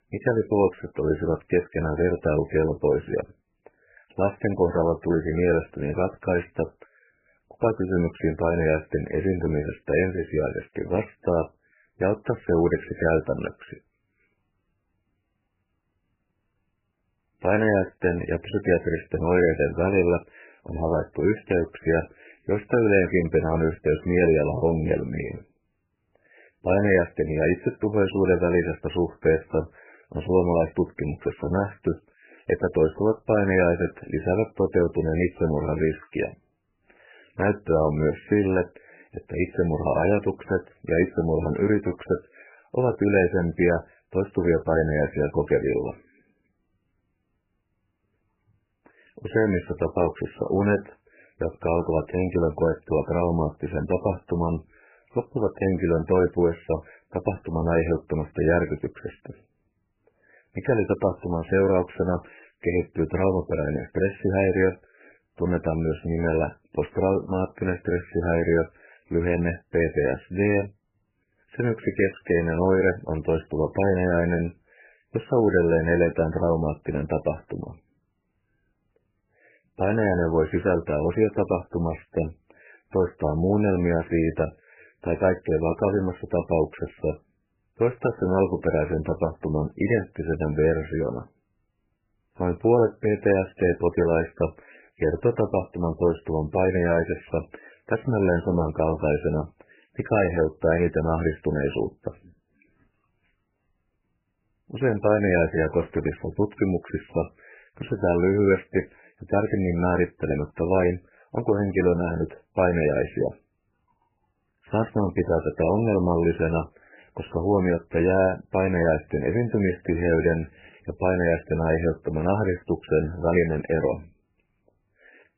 mikäli tulokset olisivat keskenään vertailukelpoisia – Lasten kohdalla tulisi mielestäni ratkaista, kuka kysymyksiin painajaisten esiintymisestä ensisijaisesti vastaa ja ottaa se uudeksi käytännöksi. Painajaisten ja psykiatristen oireiden välillä on havaittu yhteyksiä, joista yleisimpänä on yhteys mielialaongelmiin. Painajaisten ja itsetuhoisuuden välisestä suhteesta on suomalaistutkimuksessa nähty, että toistuvat painajaiset lisäävät toteutuneen itsemurhan riskiä. Näyttöä on myös sille, että itsemurhaajatukset ajatukset ja itsemurhan yritykset ovat yleisempiä toistuvia painajaisia kokevilla. Useimmissa tapauksissa unet, jotka alkavat henkilön koettua traumaattisen tapahtuman, loppuvat henkilön toipuessa tapahtuman aiheuttamasta järkytyksestä. Mikäli tapahtuman seurauksena kehittyy traumaperäinen stressihäiriö, tunnetaan myös nimellä posttraumaattinen stressihäiriö, lyhenne PTSD. Sen yksi keskeinen oire on toistuva painajainen, jossa uudelleen eletään traumaattinen tapahtuma. Painajainen voi sisältää osia tapahtumasta, toistaa muunnelmia siitä tai kaikkein vakavimmassa tapauksessa toistaa sen alkuperäisen tapahtuman identtisenä versiona. Noin puolet PTSD-potilaista kertoo tapahtuman toistuvan painejaisessa täsmälleen samankaltaisena, mikä aiheuttaa eniten ahdistuneisuutta. Usein painejaisia koskevissa tutkimuksissa kysytään lyhyesti ja tarkemmin määrittelemättä vain, onko henkilö nähnyt painejaisia. Sartman pitää tätä ongelmallisena, koska huomiotta jää painajaisten esiintymistiheyden ja painajaisten aiheuttaman ahdistuksen välinen ero.